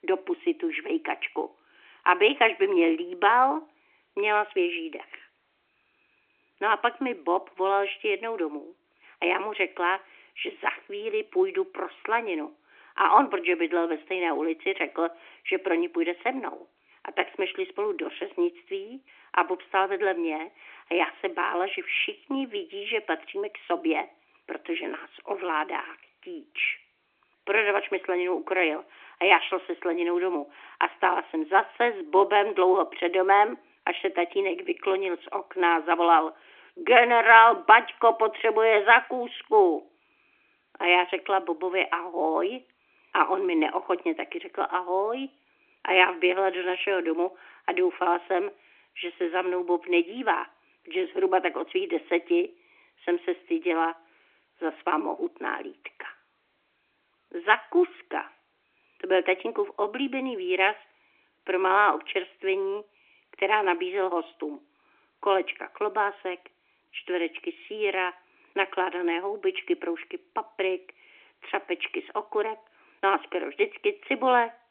do pusy tu žvejkačku, abych, až by mě líbal, měla svěží dech. No a pak mi Bob volal ještě jednou domů a já mu řekla, že za chvíli půjdu pro slaninu. A on, protože bydlel ve stejné ulici, řekl, že pro ní půjde se mnou. A tak jsme šli spolu do řeznictví a Bob stál vedle mě a já se bála, že všichni vidí, že patříme k sobě, protože nás ovládá tíč. Prodavač mi slaninu ukrojil a já šel se slaninou domů a stála jsem zase s Bobem dlouho před domem až se tatínek vyklonil z okna a zavolal Generál Baťko potřebuje zakůzku. A já řekla Bobovi ahoj a on mi neochotně taky řekl ahoj. A já vběhla do našeho domu a doufala jsem, že se za mnou Bob nedívá, že zhruba tak od svých deseti jsem se styděla za svá mohutná lítka. Zakuska. To byl tatínkův oblíbený výraz pro malá občerstvení, která nabízel hostům. Kolečka klobásek, čtverečky síra, nakládané houbičky, proužky paprik, trapečky z okurek, no a skoro vždycky cibule,